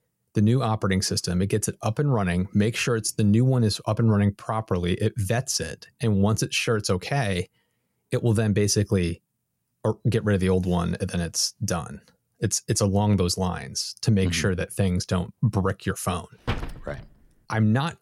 the new operating system. It gets it up and running, Make sure it's the new one is up and running properly. It vets it, and once it's sure it's okay, it will then basically get rid of the old one, and then it's done it's it's along those lines to make mm-hmm. sure that things don't brick your phone. Right. I'm